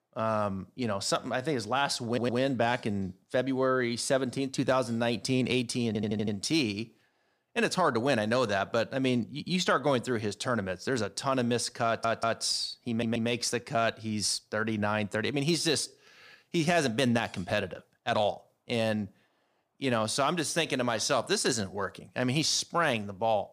Um, you know, something I think his last win back in February 17th, 2019 AT&T. And it's hard to win. I know that, but I mean, you, you start going through his tournaments. There's a ton of miscuts. He makes the cut. He's 39, 30. I mean, he's just, he hasn't been that competitive at all. And, you know, so I'm just thinking to myself, this isn't working. I mean, he's spraying the ball